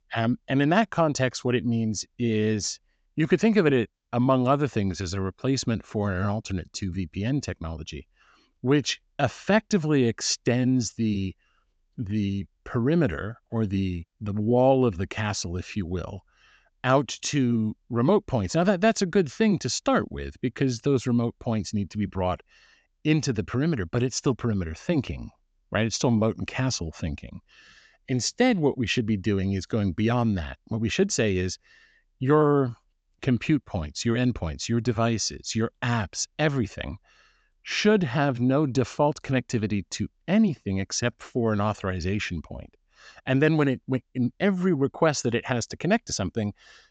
and in that context what it means is you could think of it, it among other things as a replacement for an alternate to vpn technology which effectively extends the the perimeter or the the wall of the castle if you will out to remote points now that, that's a good thing to start with because those remote points need to be brought into the perimeter but it's still perimeter thinking right it's still moat and castle thinking instead what we should be doing is going beyond that what we should say is your compute points your endpoints your devices your apps everything should have no default connectivity to anything except for an authorization point and then, when it when, in every request that it has to connect to something,